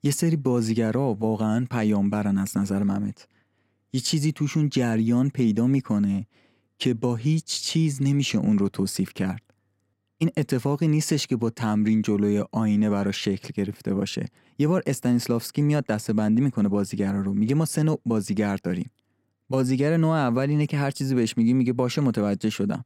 یه سری بازیگرا واقعا پیامبرن از نظر محمد یه چیزی توشون جریان پیدا میکنه که با هیچ چیز نمیشه اون رو توصیف کرد این اتفاقی نیستش که با تمرین جلوی آینه برا شکل گرفته باشه یه بار استانیسلاوسکی میاد دست بندی میکنه بازیگرا رو میگه ما سه نوع بازیگر داریم بازیگر نوع اول اینه که هر چیزی بهش میگی میگه باشه متوجه شدم